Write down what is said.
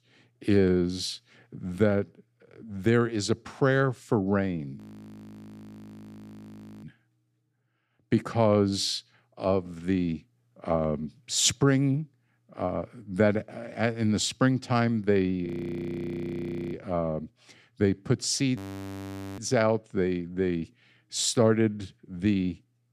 is that there is a prayer for rain, because of the um, spring. Uh, that in the springtime they uh, they put seeds out. They they started the